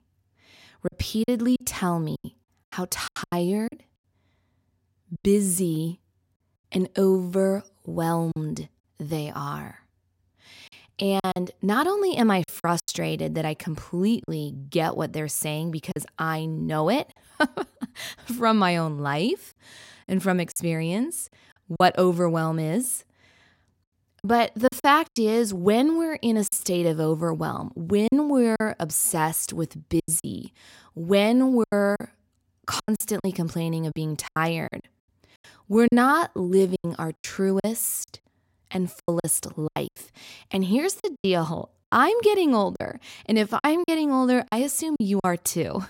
repeatedly tell me how tired, busy, and overwhelmed they are. And not only am I frustrated that I completely get what they're saying because I know it. from my own life and from experience, what overwhelm is. But the fact is, when we're in a state of overwhelm, when we're obsessed with busy, when we're constantly complaining of being tired, we're not living our truest and fullest life. And here's the deal I'm getting older. And if I'm getting older, I assume you are too.